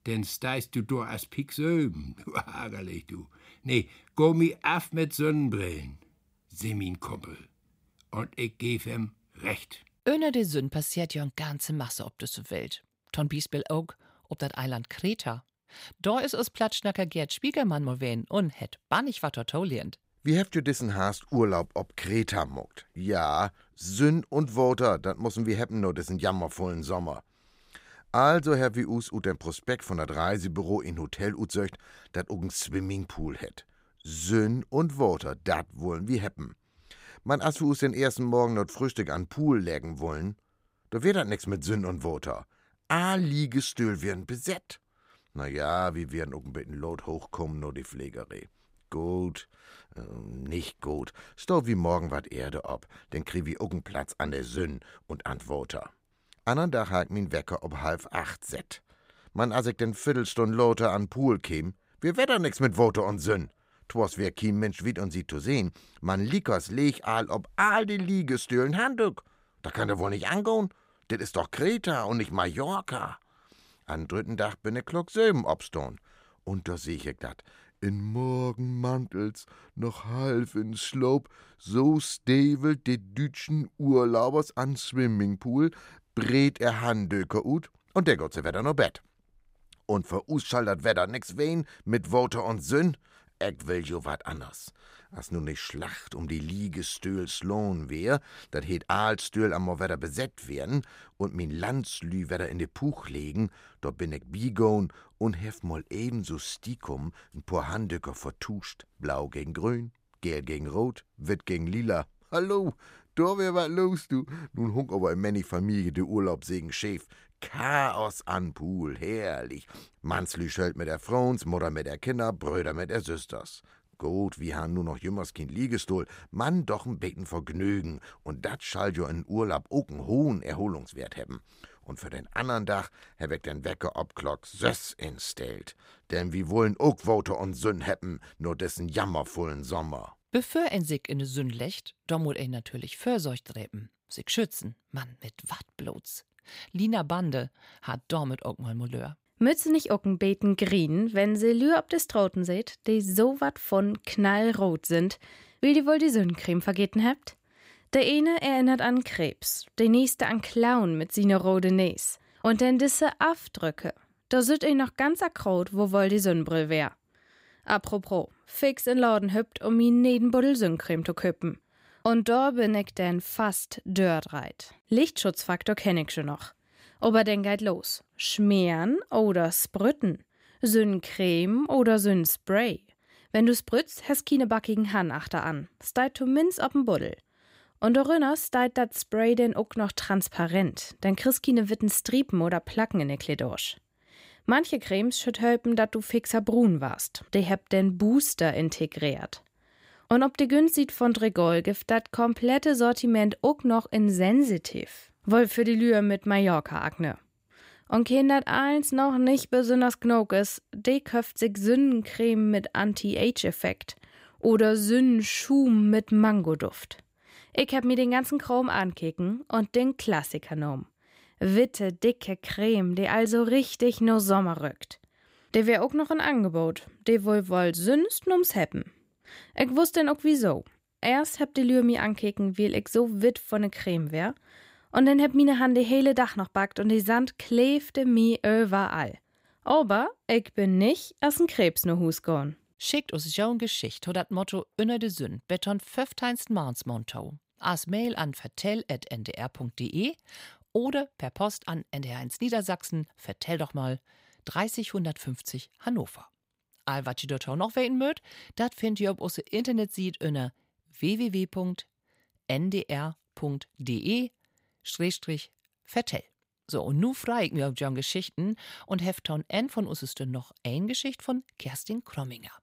Denn steist du du als Pik du Hagerlich, du. Nee, gummi af mit Sonnenbrillen. Semin und ich gebe ihm recht. Ohne de Sün passiert ja eine ganze Masse auf dieser so Welt. ton Biesbill auch auf dat Eiland Kreta. Da ist aus Platschnacker spiegelmann Spiegermann gewesen und hat bannig Watertouliert. Wie heft ja diesen hast Urlaub, ob Kreta muckt? Ja, Sün und Woter, das müssen wir heppen nur das ist jammervollen Sommer. Also Herr, wir us und den Prospekt von dem Reisebüro in Hotel uthört, das einen Swimmingpool hat. »Sünn und Woter, dat wollen wir heppen. Man asfuus den ersten Morgen not frühstück an Pool leggen wollen, da wird dat nix mit Sünn und Woter. Ah, Liegestühl wir'n Na Naja, wie wir'n oben bitten lot hochkommen, nur die Pflegerei. Gut, äh, nicht gut, sto wie morgen wat Erde ob, den krievi ugen Platz an der Sünn und an Woter. Anan hat halt mi'n Wecker ob half acht set. Man as den viertelstund lote an Pool käm, Wir wird nichts nix mit Woter und Sünn. T'was, wer kein Mensch wit und sie zu sehen, man likers lech all ob all die Liegestühlen handuk, Da kann der wohl nicht angohn. Det ist doch Kreta und nicht Mallorca. An dritten Dach bin ich kluck sieben opstun. Und da seh ich dat. In Morgenmantels, noch half in Slope, so stevelt de Dütschen Urlaubers an Swimmingpool, breht er Handlucker ut und der Götze wetter no nur bett. Und verusschallt wedder Wetter nix wehn mit Worte und Sünn, Eg will jo wat anders, als nun nicht Schlacht um die Liegestühl-Sloan wär, dat het Aalstöhl am Morge besett besetzt werden, und min Landslü wär in de Puch legen, doch bin ich bi und hef mol ebenso stikum n paar Handtücher vertuscht, blau gegen grün, gel gegen rot, wit gegen lila. Hallo, do wer wat los du? Nun hunk aber bei many Familie de Urlaubsegen Schäf. Chaos an Pool, herrlich. Mansli schält mit der Frons, Mutter mit der Kinder, Brüder mit der Süsters. Gut, wie han nur noch jümmer's Kind Liegestuhl, mann doch ein Beten Vergnügen, und dat schall jo in Urlaub Oken hohen Erholungswert heppen. Und für den andern Dach, habe weck den Wecker ob söss instellt. Denn wir wollen ock und sünn heppen, nur dessen jammervollen Sommer. Beför ein in in sünn lecht, da er ein natürlich förseucht reppen. sich schützen, mann mit wat Lina Bande hat dort mit Augenmolleur. mütze nicht ucken beten green, wenn se ob des troten seht, die so wat von knallrot sind, will die wohl die Sonnencreme vergessen habt. Der eine erinnert an Krebs, der nächste an Clown mit sine rode Näse und denn disse Affdrücke. Da sölt ich noch ganzer Kraut, wo wohl die Sonnenbröll wär. Apropos, fix in Laden hüpft, um ihn neden Buddelsonncreme zu küppen und da bin ich den fast dörreit. Right. Lichtschutzfaktor kenne ich schon noch. Ober den geht los. Schmieren oder sprüten. Sünn so Creme oder Sünd so Spray. Wenn du sprützt, hast Kine backigen Hahnachter an. Steit du minz auf Buddel. Und darin steit, dat Spray den auch noch transparent. Dann kriegst keine witten Streifen oder Placken in de durch. Manche Creme's shit da dass du fixer brun warst. De hab den Booster integriert. Und ob die günstig von Dregol, gibt dat komplette Sortiment ook noch in sensitiv, Woll für die Lühe mit Mallorca-Akne. Und kindert eins noch nicht besonders knockes, de köft sich Sündencreme mit Anti-Age-Effekt. Oder Sündenschuhm mit Mangoduft. Ich hab mir den ganzen Kram ankicken und den Klassiker-Nom. Witte dicke Creme, die also richtig nur Sommer rückt. Der wär auch noch in Angebot. De woll woll sühnsten ums Heppen. Ich wusste auch wieso. Erst habt die Lüe mich ankicken, weil ich so wit von ne Creme wär, Und dann heb meine Hand hande Dach noch backt und die Sand klefte mi überall. Aber ich bin nich, aus dem Krebs nur gorn Schickt uns eure Geschichte oder dat Motto Önner de Sünd, Beton föft einst Montau. As Mail an vertell.ndr.de oder per Post an ndr1 Niedersachsen, vertell doch mal, 3050 Hannover. Was ihr dort auch noch wählen möchtet, das findet ihr, auf unser Internetseite unter www.ndr.de-vertell. So, und nun frage ich mich, auf John Geschichten und Hefton N von uns ist noch ein Geschicht von Kerstin Kromminger.